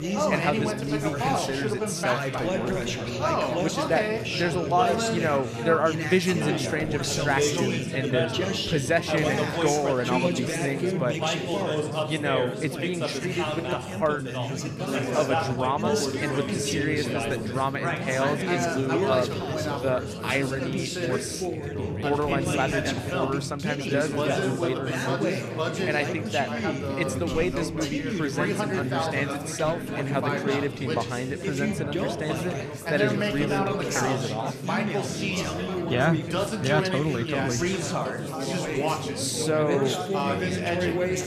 and how this movie considers itself to work which is that there's a lot of you know there are visions and strange abstractions and there's possession and gore and all of these things but you know, it's being treated with the heart of a drama and with the seriousness that drama entails in lieu of the irony or sl- borderline slapstick that horror sometimes does, especially later in a movie. And I think that it's the way this movie presents and understands itself and how the creative team behind it presents and understands it that is really what carries it off. Yeah. Yeah, totally. Totally. So.